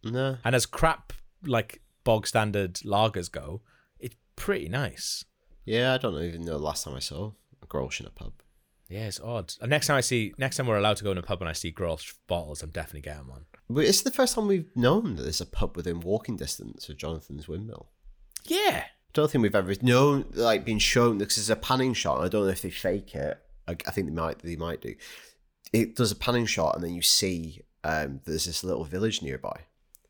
no nah. and as crap like bog standard lagers go it's pretty nice yeah i don't even know the last time i saw a Grolsch in a pub yeah, it's odd. Next time I see, next time we're allowed to go in a pub, and I see gross bottles, I'm definitely getting one. But it's the first time we've known that there's a pub within walking distance of Jonathan's windmill. Yeah, I don't think we've ever known, like, been shown. This is a panning shot. And I don't know if they fake it. I, I think they might. They might do. It does a panning shot, and then you see um, there's this little village nearby.